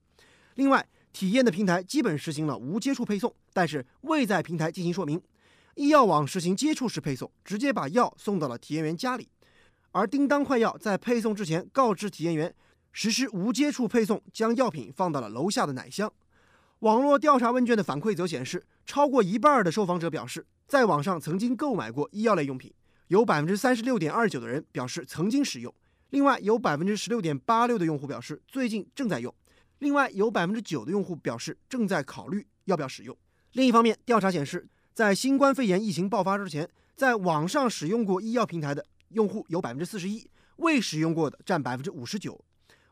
。另外，体验的平台基本实行了无接触配送，但是未在平台进行说明。医药网实行接触式配送，直接把药送到了体验员家里。而叮当快药在配送之前告知体验员实施无接触配送，将药品放到了楼下的奶箱。网络调查问卷的反馈则显示。超过一半的受访者表示，在网上曾经购买过医药类用品，有百分之三十六点二九的人表示曾经使用，另外有百分之十六点八六的用户表示最近正在用，另外有百分之九的用户表示正在考虑要不要使用。另一方面，调查显示，在新冠肺炎疫情爆发之前，在网上使用过医药平台的用户有百分之四十一，未使用过的占百分之五十九